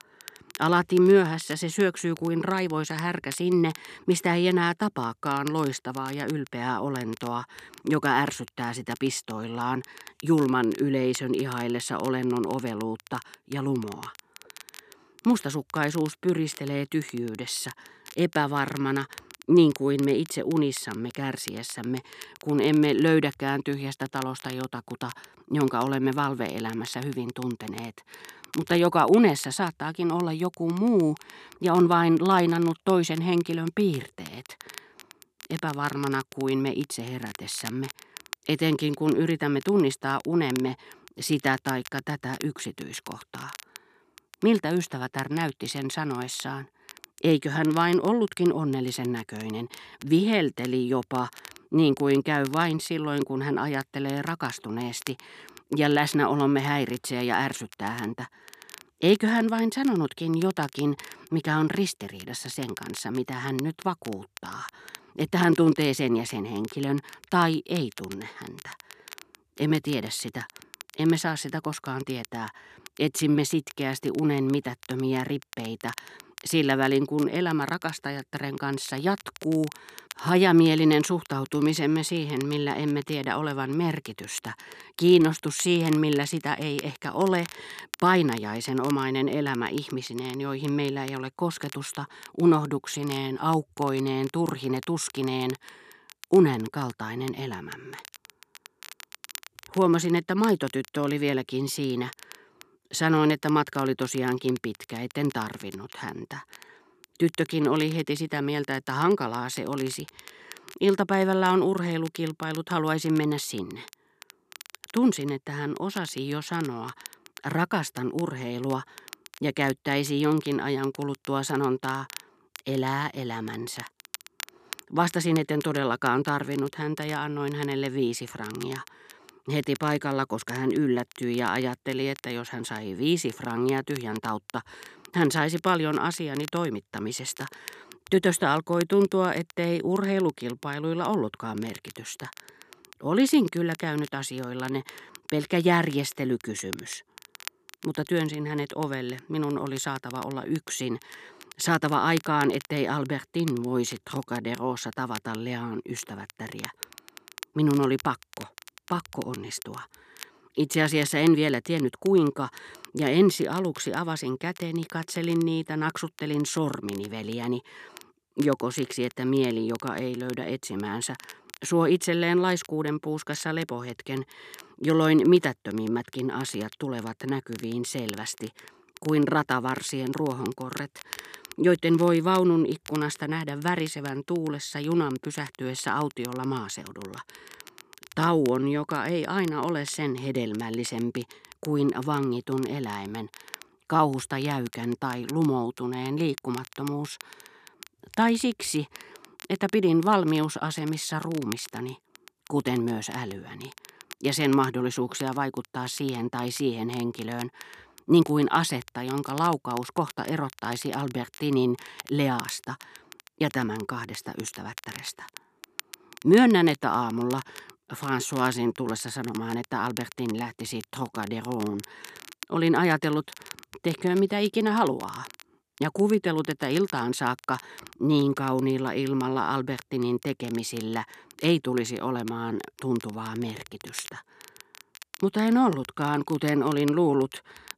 Alati myöhässä se syöksyy kuin raivoisa härkä sinne, mistä ei enää tapaakaan loistavaa ja ylpeää olentoa, joka ärsyttää sitä pistoillaan, julman yleisön ihaillessa olennon oveluutta ja lumoa. Mustasukkaisuus pyristelee tyhjyydessä, epävarmana, niin kuin me itse unissamme kärsiessämme, kun emme löydäkään tyhjästä talosta jotakuta, jonka olemme valveelämässä hyvin tunteneet. Mutta joka unessa saattaakin olla joku muu ja on vain lainannut toisen henkilön piirteet, epävarmana kuin me itse herätessämme, etenkin kun yritämme tunnistaa unemme sitä taikka tätä yksityiskohtaa. Miltä Tär näytti sen sanoessaan? Eikö hän vain ollutkin onnellisen näköinen, vihelteli jopa, niin kuin käy vain silloin, kun hän ajattelee rakastuneesti ja läsnäolomme häiritsee ja ärsyttää häntä. Eikö hän vain sanonutkin jotakin, mikä on ristiriidassa sen kanssa, mitä hän nyt vakuuttaa, että hän tuntee sen ja sen henkilön tai ei tunne häntä. Emme tiedä sitä, emme saa sitä koskaan tietää. Etsimme sitkeästi unen mitättömiä rippeitä, sillä välin kun elämä rakastajattaren kanssa jatkuu, hajamielinen suhtautumisemme siihen, millä emme tiedä olevan merkitystä, kiinnostus siihen, millä sitä ei ehkä ole, painajaisen omainen elämä ihmisineen, joihin meillä ei ole kosketusta, unohduksineen, aukkoineen, turhine, tuskineen, unen kaltainen elämämme. Huomasin, että maitotyttö oli vieläkin siinä. Sanoin, että matka oli tosiaankin pitkä, etten tarvinnut häntä. Tyttökin oli heti sitä mieltä, että hankalaa se olisi. Iltapäivällä on urheilukilpailut, haluaisin mennä sinne. Tunsin, että hän osasi jo sanoa rakastan urheilua ja käyttäisi jonkin ajan kuluttua sanontaa elää elämänsä. Vastasin, etten todellakaan tarvinnut häntä ja annoin hänelle viisi frangia heti paikalla, koska hän yllättyi ja ajatteli, että jos hän sai viisi frangia tyhjän tautta, hän saisi paljon asiani toimittamisesta. Tytöstä alkoi tuntua, ettei urheilukilpailuilla ollutkaan merkitystä. Olisin kyllä käynyt asioillanne pelkkä järjestelykysymys. Mutta työnsin hänet ovelle, minun oli saatava olla yksin. Saatava aikaan, ettei Albertin voisi Trocaderoossa tavata Leaan ystävättäriä. Minun oli pakko. Pakko onnistua. Itse asiassa en vielä tiennyt kuinka, ja ensi aluksi avasin käteni, katselin niitä, naksuttelin sormini veljäni. joko siksi, että mieli, joka ei löydä etsimäänsä, suo itselleen laiskuuden puuskassa lepohetken, jolloin mitättömiimmätkin asiat tulevat näkyviin selvästi, kuin ratavarsien ruohonkorret, joiden voi vaunun ikkunasta nähdä värisevän tuulessa junan pysähtyessä autiolla maaseudulla. Tauon, joka ei aina ole sen hedelmällisempi kuin vangitun eläimen, kauhusta jäykän tai lumoutuneen liikkumattomuus. Tai siksi, että pidin valmiusasemissa ruumistani, kuten myös älyäni. Ja sen mahdollisuuksia vaikuttaa siihen tai siihen henkilöön, niin kuin asetta, jonka laukaus kohta erottaisi Albertinin, Leasta ja tämän kahdesta ystävättärestä. Myönnän, että aamulla... Françoisin tullessa sanomaan, että Albertin lähtisi Trocaderoon. Olin ajatellut, tehköä mitä ikinä haluaa. Ja kuvitellut, että iltaan saakka niin kauniilla ilmalla Albertinin tekemisillä ei tulisi olemaan tuntuvaa merkitystä. Mutta en ollutkaan, kuten olin luullut,